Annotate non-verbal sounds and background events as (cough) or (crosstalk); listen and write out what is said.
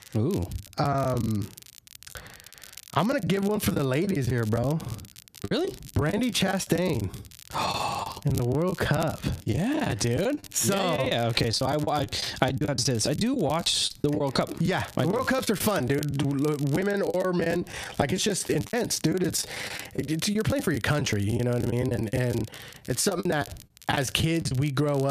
Ooh. Um I'm going to give one for the ladies here, bro. Really? Brandy Chastain. (gasps) in the World Cup. Yeah, dude. So Yeah, yeah. yeah. Okay, so I, I I do have to say this. I do watch the World Cup. Yeah. I World do. Cups are fun, dude. W- women or men. Like it's just intense. Dude, it's, it, it's you're playing for your country, you know what I mean? And and it's something that as kids we grow